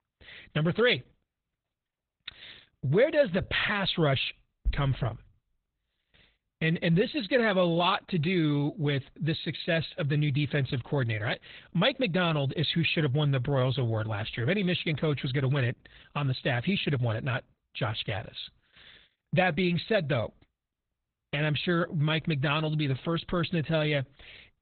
Number three, where does the pass rush come from? And, and this is going to have a lot to do with the success of the new defensive coordinator. Mike McDonald is who should have won the Broyles Award last year. If any Michigan coach was going to win it on the staff, he should have won it, not Josh Gaddis. That being said, though, and I'm sure Mike McDonald will be the first person to tell you,